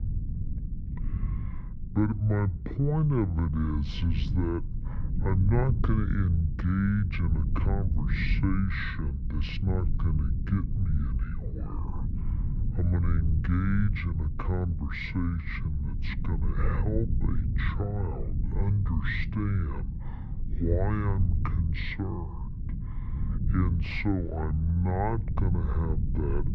but my point of it is, is that i'm not going to engage in a conversation that's not going to get me anywhere i'm going to engage in a conversation that's going to help a child understand why i'm concerned and so i'm not going to have that